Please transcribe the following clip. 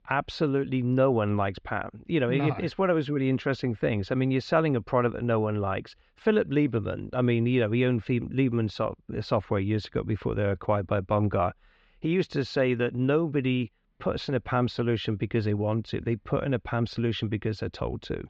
absolutely no one, likes Pam. You know, no. it, it's one of those really interesting things. I mean, you're selling a product that no one likes. Philip Lieberman. I mean, you know, he owned Lieberman Software years ago before they were acquired by Bumgar. He used to say that nobody puts in a PAM solution because they want it. They put in a PAM solution because they're told to,